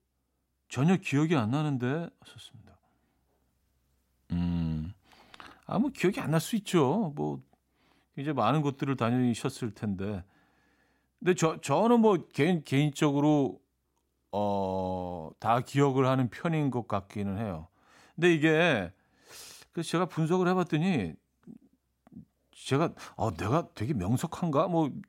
전혀 기억이 안 나는데? 썼습니다. 음, 아무 뭐 기억이 안날수 있죠. 뭐, 이제 많은 곳들을 다니셨을 텐데 근데 저 저는 뭐 개인, 개인적으로 어다 기억을 하는 편인 것 같기는 해요. 근데 이게 그 제가 분석을 해 봤더니 제가 어 내가 되게 명석한가? 뭐